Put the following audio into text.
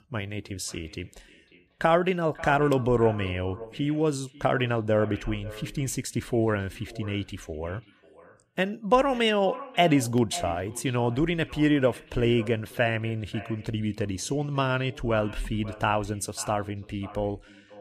my native city. Cardinal Carlo Borromeo. He was cardinal there between 1564 and 1584. And Borromeo had his good sides. You know, during a period of plague and famine, he contributed his own money to help feed thousands of starving people.